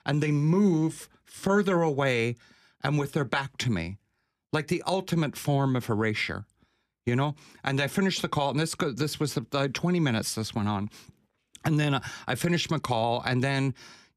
and they move further away and with their back to me. Like the ultimate form of erasure, you know? And I finished the call and this, this was the 20 minutes this went on. And then I finished my call and then,